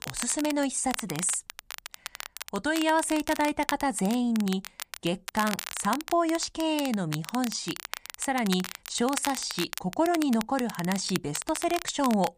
おすすめの一冊です。お問い合わせいただいた方全員に、月刊、三宝良経営の見本紙、さらに小冊子心に残る話、ベストセレクションを